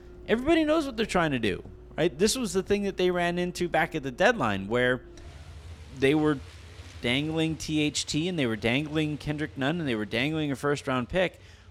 everybody knows what they're trying to do right this was the thing that they ran into back at the deadline where they were dangling tht and they were dangling kendrick nunn and they were dangling a first-round pick